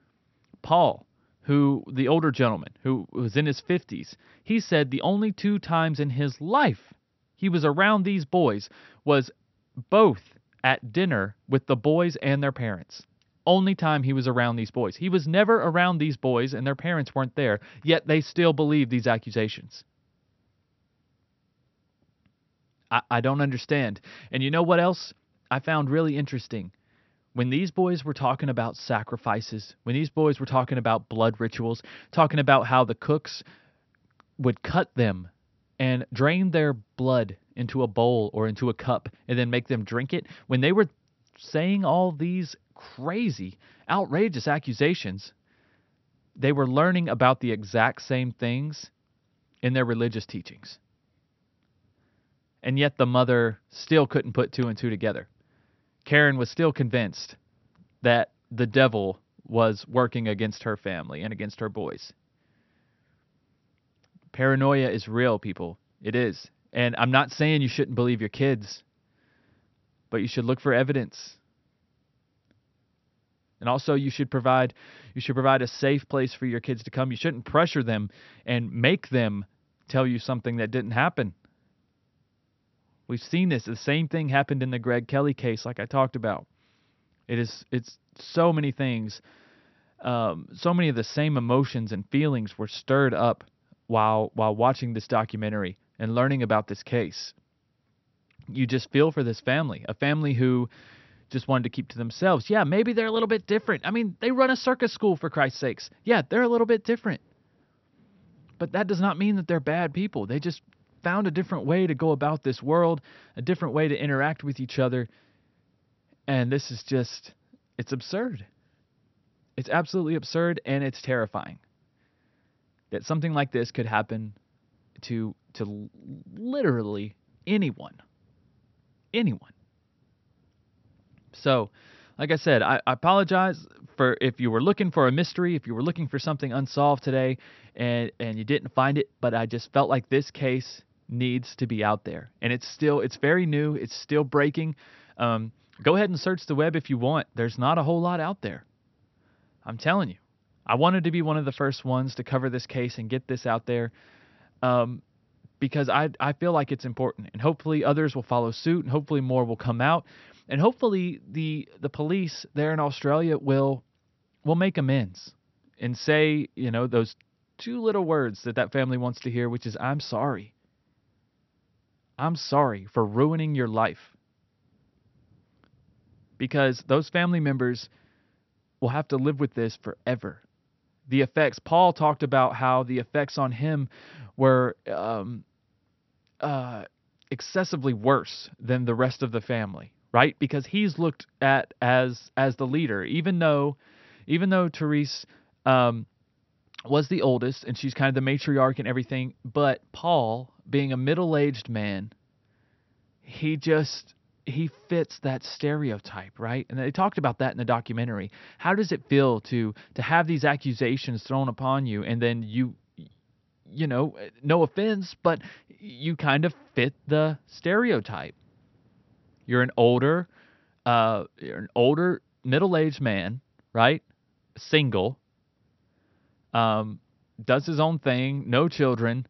Paul, who the older gentleman, who was in his 50s, he said the only two times in his life he was around these boys was both at dinner with the boys and their parents. Only time he was around these boys. He was never around these boys, and their parents weren't there. Yet they still believe these accusations. I don't understand. And you know what else I found really interesting? When these boys were talking about sacrifices, when these boys were talking about blood rituals, talking about how the cooks would cut them and drain their blood into a bowl or into a cup and then make them drink it, when they were saying all these crazy, outrageous accusations, they were learning about the exact same things in their religious teachings and yet the mother still couldn't put two and two together. Karen was still convinced that the devil was working against her family and against her boys. Paranoia is real, people. It is. And I'm not saying you shouldn't believe your kids, but you should look for evidence. And also you should provide you should provide a safe place for your kids to come. You shouldn't pressure them and make them tell you something that didn't happen. We've seen this. The same thing happened in the Greg Kelly case, like I talked about. It is—it's so many things. Um, so many of the same emotions and feelings were stirred up while while watching this documentary and learning about this case. You just feel for this family—a family who just wanted to keep to themselves. Yeah, maybe they're a little bit different. I mean, they run a circus school for Christ's sakes. Yeah, they're a little bit different, but that does not mean that they're bad people. They just. Found a different way to go about this world, a different way to interact with each other. And this is just it's absurd. It's absolutely absurd and it's terrifying that something like this could happen to to literally anyone. Anyone. So, like I said, I, I apologize for if you were looking for a mystery, if you were looking for something unsolved today and, and you didn't find it, but I just felt like this case needs to be out there and it's still it's very new, it's still breaking. Um, go ahead and search the web if you want. There's not a whole lot out there. I'm telling you. I wanted to be one of the first ones to cover this case and get this out there um, because I, I feel like it's important and hopefully others will follow suit and hopefully more will come out. And hopefully the the police there in Australia will will make amends and say, you know those two little words that that family wants to hear, which is I'm sorry. I'm sorry for ruining your life. Because those family members will have to live with this forever. The effects Paul talked about how the effects on him were um uh excessively worse than the rest of the family, right? Because he's looked at as as the leader even though even though Therese um was the oldest, and she's kind of the matriarch and everything. But Paul, being a middle-aged man, he just he fits that stereotype, right? And they talked about that in the documentary. How does it feel to to have these accusations thrown upon you, and then you, you know, no offense, but you kind of fit the stereotype. You're an older, uh, you're an older middle-aged man, right? Single. Um, does his own thing. No children.